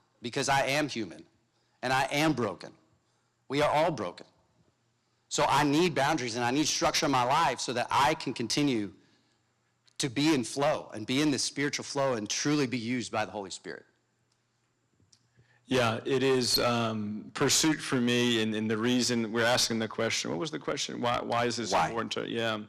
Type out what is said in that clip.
because I am human and I am broken. We are all broken. So I need boundaries and I need structure in my life so that I can continue to be in flow and be in this spiritual flow and truly be used by the Holy Spirit. Yeah, it is um, pursuit for me and the reason we're asking the question. What was the question? Why, why is this why? important to yeah?